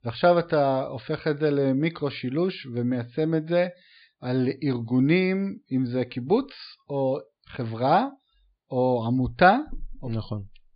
ועכשיו אתה הופך את זה למיקרו שילוש ומיישם את זה על ארגונים, אם זה קיבוץ או חברה או עמותה נכון